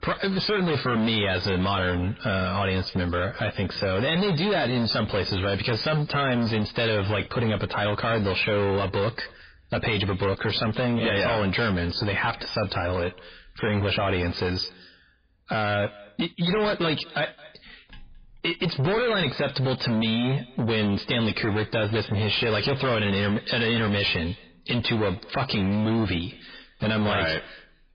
Pro- certainly for me as a modern uh, audience member. I think so, and they do that in some places, right? Because sometimes instead of like putting up a title card, they'll show a book, a page of a book, or something, and yeah, it's yeah. all in German, so they have to subtitle it for English audiences. Uh, y- you know what, like I. It's borderline acceptable to me when Stanley Kubrick does this in his shit. Like he'll throw it in an, inter- an intermission into a fucking movie, and I'm like, right.